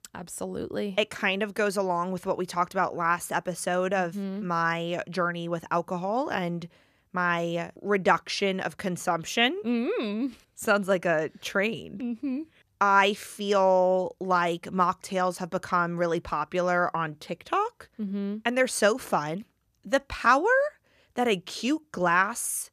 Absolutely. It kind of goes along with what we talked about last episode of mm. my journey with alcohol and my reduction of consumption. Mm-hmm. Sounds like a train. Mm hmm. I feel like mocktails have become really popular on TikTok mm-hmm. and they're so fun. The power that a cute glass,